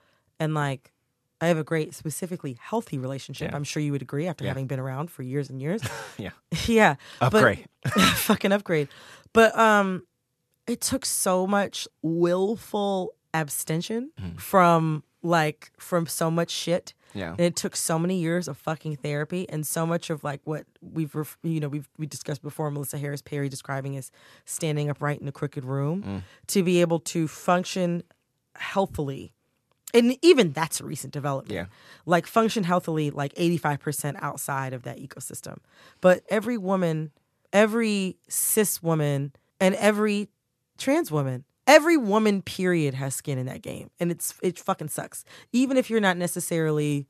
And like I have a great specifically healthy relationship. Yeah. I'm sure you would agree after yeah. having been around for years and years. yeah. yeah. Upgrade. But, fucking upgrade. But um it took so much willful abstention mm. from like from so much shit. Yeah, and it took so many years of fucking therapy and so much of like what we've ref- you know we've we discussed before, Melissa Harris Perry describing as standing upright in a crooked room, mm. to be able to function healthily, and even that's a recent development. Yeah. like function healthily, like eighty five percent outside of that ecosystem, but every woman, every cis woman, and every trans woman. Every woman, period, has skin in that game, and it's it fucking sucks. Even if you're not necessarily,